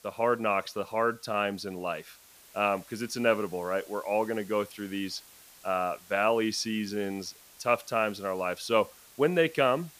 the hard knocks, the hard times in life because um, it's inevitable, right? We're all going to go through these uh, valley seasons, tough times in our life. So when they come,